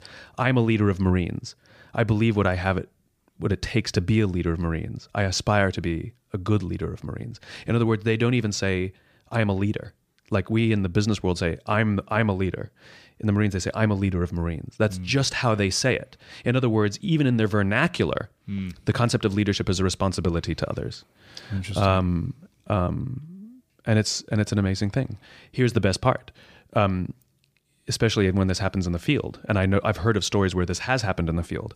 i'm a leader of marines. i believe what i have it, what it takes to be a leader of marines. i aspire to be a good leader of marines. in other words, they don't even say, i am a leader like we in the business world say I'm, I'm a leader in the marines they say i'm a leader of marines that's mm. just how they say it in other words even in their vernacular mm. the concept of leadership is a responsibility to others Interesting. Um, um, and, it's, and it's an amazing thing here's the best part um, especially when this happens in the field and i know i've heard of stories where this has happened in the field